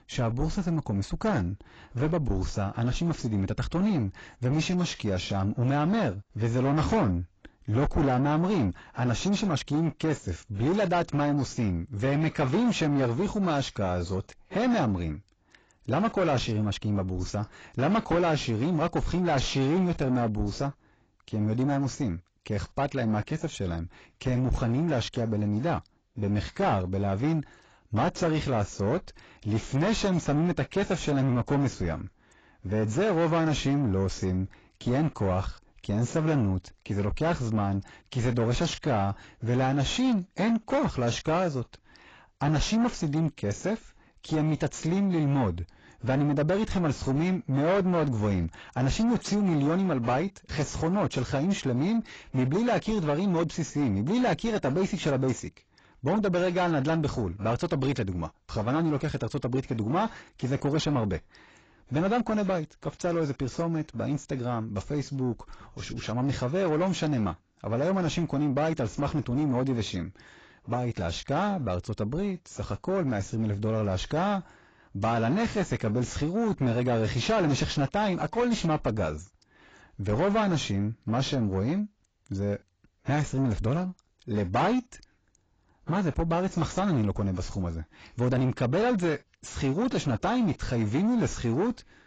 שהבורסה זה מקום מסוכן, ובבורסה אנשים מפסידים את התחתונים, ומי שמשקיע שם הוא מהמר, וזה לא נכון. לא כולם מהמרים, אנשים שמשקיעים כסף בלי לדעת מה הם עושים, והם מקווים שהם ירוויחו מההשקעה הזאת, הם מהמרים. למה כל העשירים משקיעים בבורסה? למה כל העשירים רק הופכים לעשירים יותר מהבורסה? כי הם יודעים מה הם עושים, כי אכפת להם מהכסף שלהם, כי הם מוכנים להשקיע בלמידה, במחקר, בלהבין. מה צריך לעשות לפני שהם שמים את הכסף שלהם במקום מסוים? ואת זה רוב האנשים לא עושים, כי אין כוח, כי אין סבלנות, כי זה לוקח זמן, כי זה דורש השקעה, ולאנשים אין כוח להשקעה הזאת. אנשים מפסידים כסף כי הם מתעצלים ללמוד, ואני מדבר איתכם על סכומים מאוד מאוד גבוהים. אנשים יוציאו מיליונים על בית, חסכונות של חיים שלמים, מבלי להכיר דברים מאוד בסיסיים, מבלי להכיר את הבייסיק של הבייסיק. בואו נדבר רגע על נדל"ן בחו"ל, בארצות הברית לדוגמה. בכוונה אני לוקח את ארצות הברית כדוגמה, כי זה קורה שם הרבה. בן אדם קונה בית, קפצה לו איזה פרסומת באינסטגרם, בפייסבוק, או שהוא שמע מחבר או לא משנה מה. אבל היום אנשים קונים בית על סמך נתונים מאוד יבשים. בית להשקעה, בארצות הברית, סך הכל 120 אלף דולר להשקעה. בעל הנכס יקבל שכירות מרגע הרכישה למשך שנתיים, הכל נשמע פגז. ורוב האנשים, מה שהם רואים, זה 120 אלף דולר? ל� מה זה, פה בארץ מחסן אני לא קונה בסכום הזה. ועוד אני מקבל על זה שכירות לשנתיים, מתחייבים לי לשכירות